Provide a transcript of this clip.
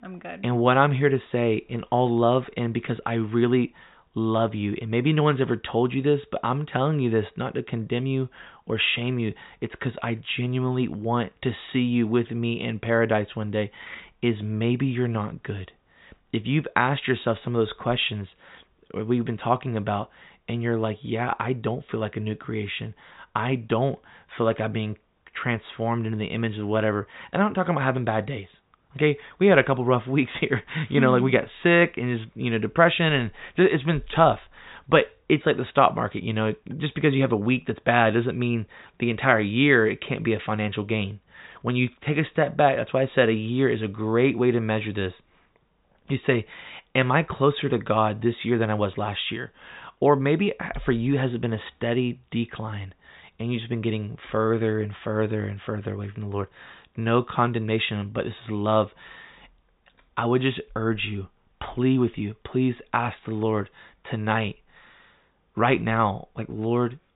I'm good. And what I'm here to say, in all love, and because I really love you, and maybe no one's ever told you this, but I'm telling you this not to condemn you or shame you. It's because I genuinely want to see you with me in paradise one day. Is maybe you're not good. If you've asked yourself some of those questions or we've been talking about, and you're like, yeah, I don't feel like a new creation. I don't feel like I'm being transformed into the image of whatever. And I'm not talking about having bad days. Okay. We had a couple rough weeks here. You know, mm-hmm. like we got sick and just, you know, depression and it's been tough. But it's like the stock market. You know, just because you have a week that's bad doesn't mean the entire year it can't be a financial gain. When you take a step back, that's why I said a year is a great way to measure this. You say, am I closer to God this year than I was last year? Or maybe for you, has it been a steady decline and you've just been getting further and further and further away from the Lord? No condemnation, but this is love. I would just urge you, plea with you, please ask the Lord tonight, right now, like, Lord,